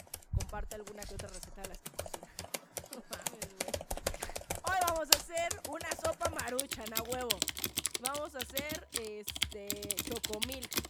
Comparte alguna que otra receta de las que cocina No mames, güey Hoy vamos a hacer Una sopa marucha, a huevo Vamos a hacer, este Chocomilk